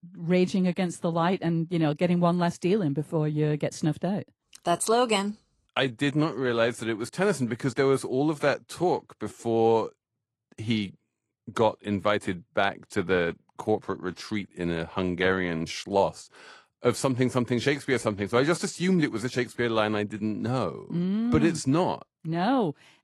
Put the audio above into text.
raging against the light and, you know, getting one last deal in before you get snuffed out. That's Logan. I did not realize that it was Tennyson because there was all of that talk before he got invited back to the corporate retreat in a Hungarian schloss. Of something, something Shakespeare, something. So I just assumed it was a Shakespeare line. I didn't know, mm. but it's not. No,